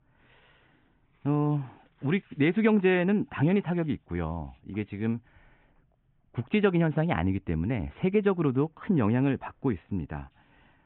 어, 우리 내수 경제에는 당연히 타격이 있고요. 이게 지금 국지적인 현상이 아니기 때문에 세계적으로도 큰 영향을 받고 있습니다.